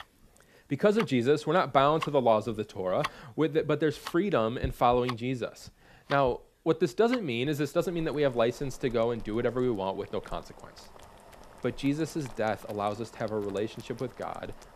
Because of Jesus, we're not bound to the laws of the Torah, but there's freedom in following Jesus. Now, what this doesn't mean is this doesn't mean that we have license to go and do whatever we want with no consequence. But Jesus' death allows us to have a relationship with God